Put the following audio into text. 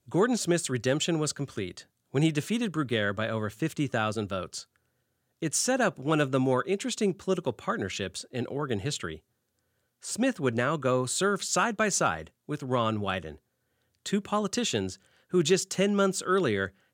Gordon Smith's redemption was complete when he defeated Bruguere by over 50,000 votes. It set up one of the more interesting political partnerships in Oregon history. Smith would now go serve side by side with Ron Wyden, two politicians who just 10 months earlier